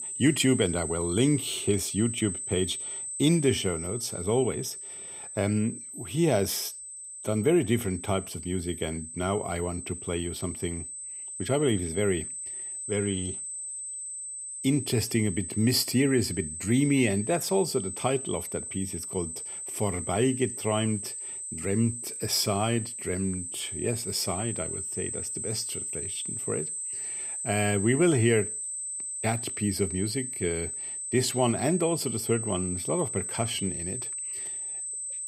YouTube, and I will link his YouTube page in the show notes, as always. Um, he has done very different types of music, and now I want to play you something which I believe is very, very interesting, a bit mysterious, a bit dreamy, and that's also the title of that piece. It's called Vorbeigeträumt. Dreamed aside, dreamt yes, aside, I would say that's the best translation for it. Uh, we will hear that piece of music, uh, this one and also the third one, there's a lot of percussion in it.